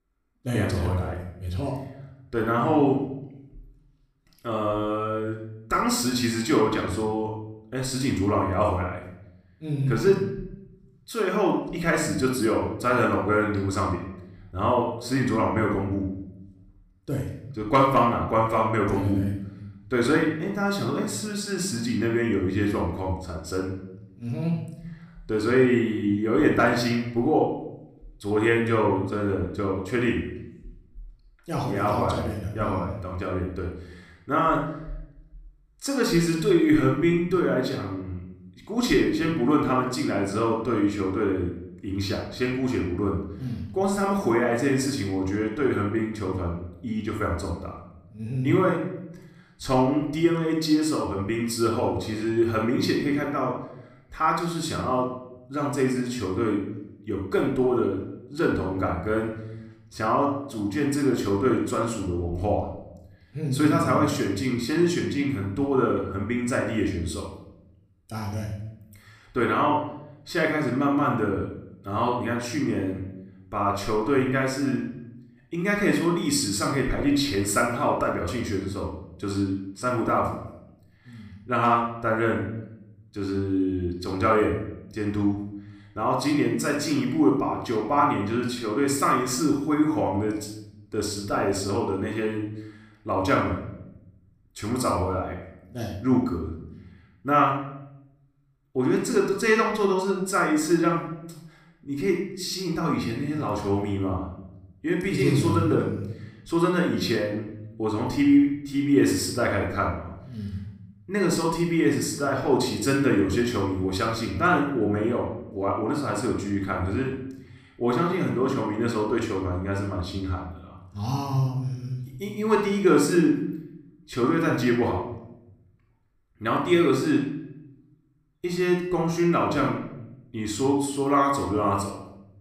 两个回来，没错。对，然后呃。当时其实就有讲说，哎、欸，石井佐朗也要回来，嗯，可是最后一开始就只有斋藤龙跟铃木尚点然后石井佐朗没有公布，对，就官方啊，官方没有公布，对,對,對,對，所以哎、欸，大家想说，哎、欸，是不是石井那边有一些状况产生？嗯哼，对，所以有一点担心。不过昨天就真的就确定要回来教练要回来当教练、嗯。对，那。这个其实对于横滨队来讲，姑且先不论他们进来之后对于球队的影响，先姑且不论，嗯，光是他们回来这件事情，我觉得对于横滨球团意义就非常重大。嗯，因为从 DNA 接手横滨之后，其实很明显可以看到，他就是想要让这支球队有更多的认同感，跟想要组建这个球队专属的文化。所以他才会选进，先是选进很多的横滨在地的选手，啊，对，对，然后现在开始慢慢的，然后你看去年把球队应该是应该可以说历史上可以排进前三号代表性选手，就是三瑚大辅，嗯，让他担任就是总教练监督，然后今年再进一步的把九八年就是球队上一次辉煌的的时代的时候的那些。老将们全部找回来入，入格。那我觉得这个这些动作都是再一次让你可以吸引到以前那些老球迷嘛。因为毕竟说真的，嗯、说真的，以前我从 T B T B S 时代开始看嘛。嗯，那个时候 T B S 时代后期，真的有些球迷，我相信，当然我没有，我我那时候还是有继续看，可是。我相信很多球迷那时候对球团应该是蛮心寒的啦。啊，嗯，因因为第一个是球队战绩不好，然后第二个是一些功勋老将，你说说拉走就拉走，